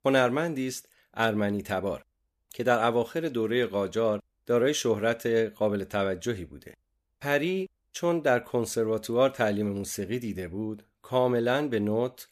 هنرمندی است ارمنی تبار که در اواخر دوره قاجار دارای شهرت قابل توجهی بوده پری چون در کنسرواتوار تعلیم موسیقی دیده بود کاملا به نوت